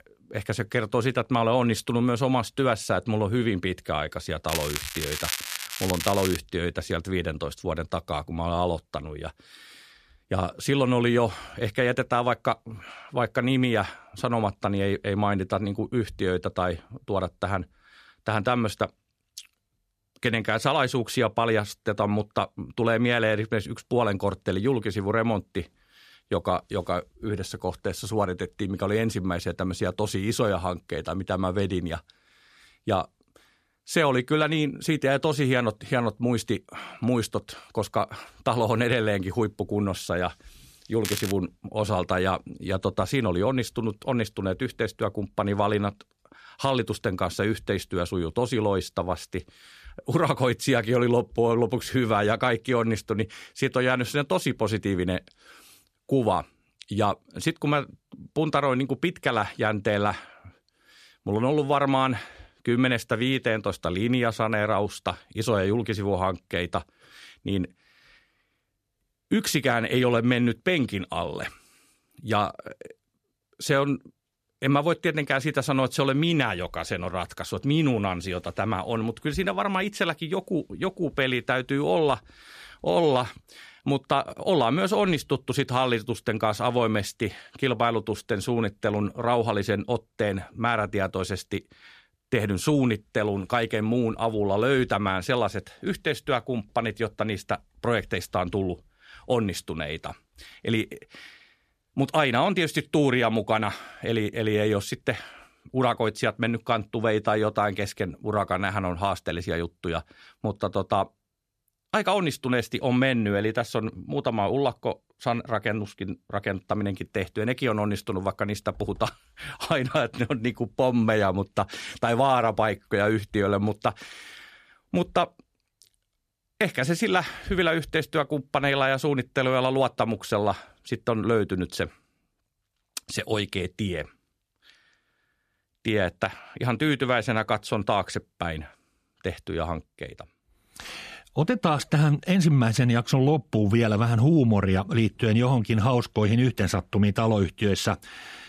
ehkä se kertoo sitä, että mä olen onnistunut myös omassa työssä, että mulla on hyvin pitkäaikaisia taloyhtiöitä. Mulla on taloyhtiöitä sieltä 15 vuoden takaa, kun mä olen aloittanut ja, ja silloin oli jo, ehkä jätetään vaikka, vaikka nimiä sanomatta, niin ei, ei, mainita niin yhtiöitä tai tuoda tähän, tähän tämmöistä kenenkään salaisuuksia paljastetaan, mutta tulee mieleen esimerkiksi yksi puolen kortteli, julkisivuremontti, joka, joka, yhdessä kohteessa suoritettiin, mikä oli ensimmäisiä tosi isoja hankkeita, mitä mä vedin. Ja, ja, se oli kyllä niin, siitä jäi tosi hienot, hienot, muisti, muistot, koska talo on edelleenkin huippukunnossa ja julkisivun osalta. Ja, ja tota, siinä oli onnistunut, onnistuneet yhteistyökumppanivalinnat. Hallitusten kanssa yhteistyö sujuu tosi loistavasti. Urakoitsijakin oli loppu, lopuksi hyvä ja kaikki onnistui. Niin siitä on jäänyt sinne tosi positiivinen kuva. Ja sitten kun mä puntaroin niin kuin pitkällä jänteellä, mulla on ollut varmaan 10-15 linjasaneerausta, isoja julkisivuhankkeita, niin yksikään ei ole mennyt penkin alle. Ja se on, en mä voi tietenkään sitä sanoa, että se ole minä, joka sen on ratkaissut, että minun ansiota tämä on, mutta kyllä siinä varmaan itselläkin joku, joku peli täytyy olla, olla. Mutta ollaan myös onnistuttu sit hallitusten kanssa avoimesti kilpailutusten suunnittelun rauhallisen otteen määrätietoisesti tehdyn suunnittelun kaiken muun avulla löytämään sellaiset yhteistyökumppanit, jotta niistä projekteista on tullut onnistuneita. Eli, mutta aina on tietysti tuuria mukana, eli, eli ei ole sitten urakoitsijat mennyt kanttuveita jotain kesken urakan, nehän on haasteellisia juttuja, mutta tota – aika onnistuneesti on mennyt. Eli tässä on muutama ullakko san rakennuskin rakentaminenkin tehty. Ja nekin on onnistunut, vaikka niistä puhutaan aina, että ne on niin kuin pommeja mutta, tai vaarapaikkoja yhtiölle. Mutta, mutta, ehkä se sillä hyvillä yhteistyökumppaneilla ja suunnitteluilla luottamuksella sitten on löytynyt se, se oikea tie. tie. Että ihan tyytyväisenä katson taaksepäin tehtyjä hankkeita. Otetaan tähän ensimmäisen jakson loppuun vielä vähän huumoria liittyen johonkin hauskoihin yhteensattumiin taloyhtiöissä.